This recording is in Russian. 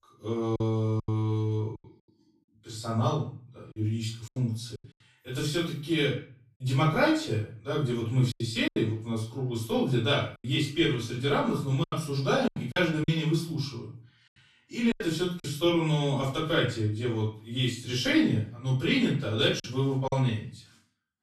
персоналом, да, юридической функцией? Это все-таки демократия, да, где вот мы все сели, вот у нас круглый стол, где да есть первый среди равных, но мы обсуждаем и каждое мнение выслушиваем или это все-таки в сторону автократии, где вот есть решение, оно принято, а дальше вы выполняете?